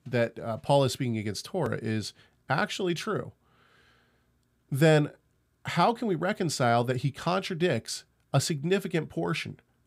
that uh, Paul is speaking against Torah is actually true, then how can we reconcile that he contradicts a significant portion